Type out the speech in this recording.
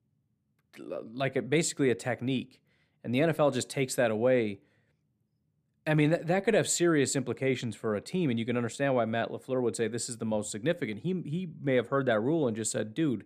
like a, basically a technique and the nfl just takes that away I mean, that could have serious implications for a team. And you can understand why Matt LaFleur would say this is the most significant. He he may have heard that rule and just said, dude,